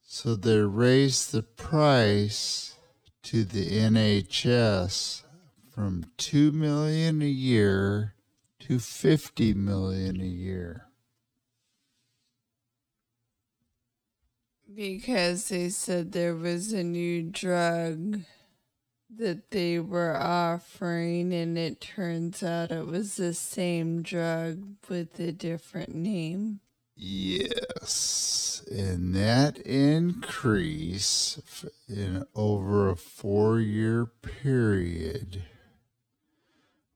So they raised the price to the NHS from 2 million a year to 50 million a year. Because they said there was a new drug that they were offering and it turns out it was the same drug with a different name. Yes, and that increase in over a 4-year period